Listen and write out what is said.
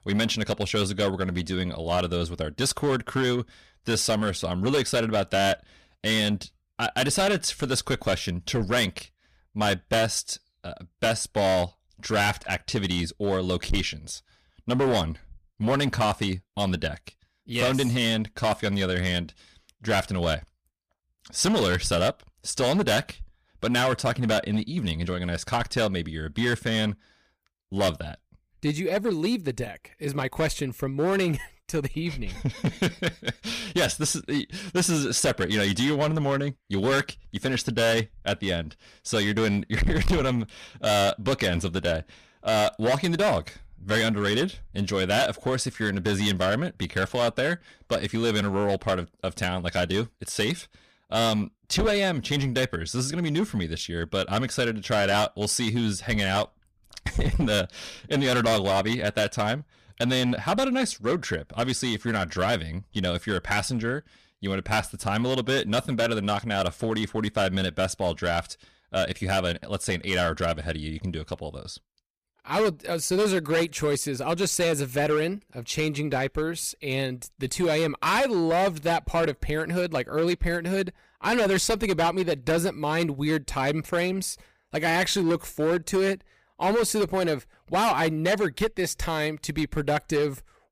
We mentioned a couple of shows ago, we're gonna be doing a lot of those with our Discord crew this summer, so I'm really excited about that. And I, I decided to, for this quick question, to rank my best uh, best ball draft activities or locations. Number one, morning coffee on the deck. Yes. phone in hand coffee on the other hand drafting away similar setup still on the deck but now we're talking about in the evening enjoying a nice cocktail maybe you're a beer fan love that did you ever leave the deck is my question from morning till the evening yes this is, this is separate you know you do your one in the morning you work you finish the day at the end so you're doing, you're doing them, uh, bookends of the day uh, walking the dog very underrated enjoy that of course if you're in a busy environment be careful out there but if you live in a rural part of, of town like i do it's safe um, 2 a.m changing diapers this is going to be new for me this year but i'm excited to try it out we'll see who's hanging out in the in the underdog lobby at that time and then how about a nice road trip obviously if you're not driving you know if you're a passenger you want to pass the time a little bit nothing better than knocking out a 40-45 minute best ball draft uh, if you have a let's say an eight hour drive ahead of you you can do a couple of those i will so those are great choices i'll just say as a veteran of changing diapers and the two am i loved that part of parenthood like early parenthood i don't know there's something about me that doesn't mind weird time frames like i actually look forward to it almost to the point of wow i never get this time to be productive